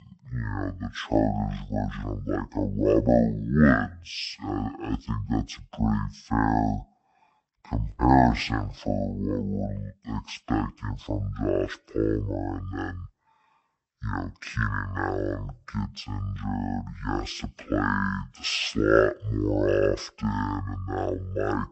you know the Chargers version of like a robert woods I, I think that's a pretty fair comparison for what we're expecting from josh palmer and then you know keenan allen gets injured he has to play the slot more often and now